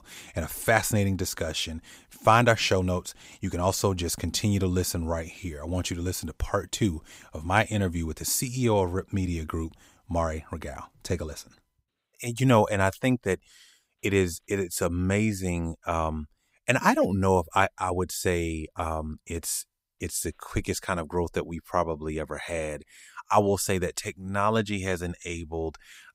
and a fascinating discussion find our show notes you can also just continue to listen right here i want you to listen to part two of my interview with the ceo of rip media group mari regal take a listen and, you know and i think that it is it, it's amazing um and i don't know if i i would say um it's it's the quickest kind of growth that we probably ever had. I will say that technology has enabled